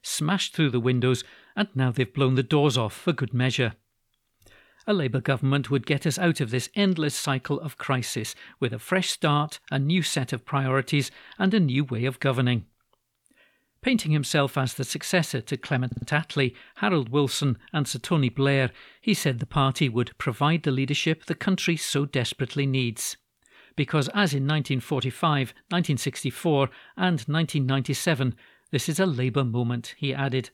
smashed through the windows, and now they've blown the doors off for good measure. A Labour government would get us out of this endless cycle of crisis with a fresh start, a new set of priorities, and a new way of governing. Painting himself as the successor to Clement Attlee, Harold Wilson, and Sir Tony Blair, he said the party would provide the leadership the country so desperately needs. Because as in 1945, 1964, and 1997, this is a Labour moment, he added.